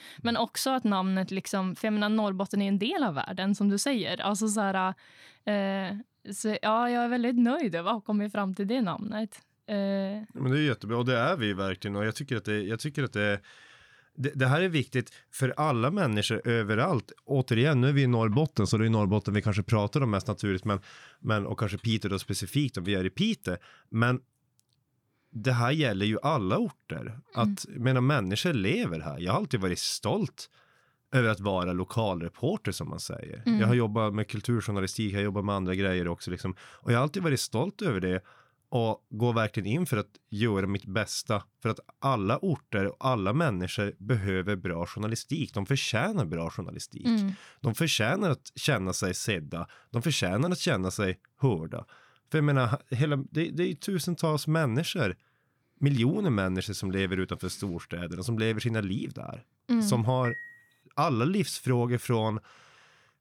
Men också att namnet liksom... För jag menar, Norrbotten är en del av världen, som du säger. alltså så här, eh, så, Ja, jag är väldigt nöjd över att kommit fram till det namnet. Eh. men Det är jättebra, och det är vi verkligen. och jag tycker att, det, jag tycker att det, det, det här är viktigt för alla människor överallt. Återigen, nu är vi i Norrbotten, så det är i Norrbotten vi kanske pratar om mest naturligt, men, men, och kanske då specifikt om då vi är i Piteå. Men det här gäller ju alla orter. Mm. att, medan Människor lever här. Jag har alltid varit stolt över att vara lokalreporter, som man säger. Mm. Jag har jobbat med kulturjournalistik, jag har jobbat med andra grejer också. Liksom. Och jag har alltid varit stolt över det och gå verkligen in för att göra mitt bästa för att alla orter och alla människor behöver bra journalistik. De förtjänar bra journalistik. Mm. De förtjänar att känna sig sedda. De förtjänar att känna sig hörda. För jag menar, hela, det, det är tusentals människor, miljoner människor som lever utanför storstäderna, som lever sina liv där. Mm. Som har alla livsfrågor från